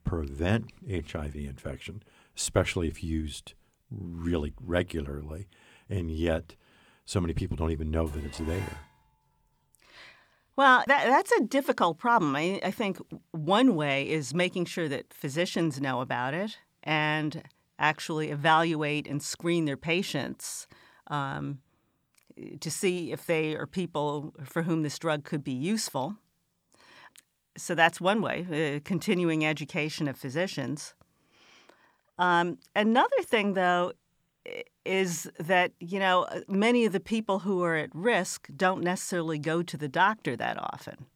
prevent HIV infection, especially if used really regularly, and yet so many people don't even know that it's there. Well, that, that's a difficult problem. I, I think one way is making sure that physicians know about it and actually evaluate and screen their patients um, to see if they are people for whom this drug could be useful so that's one way uh, continuing education of physicians um, another thing though is that you know many of the people who are at risk don't necessarily go to the doctor that often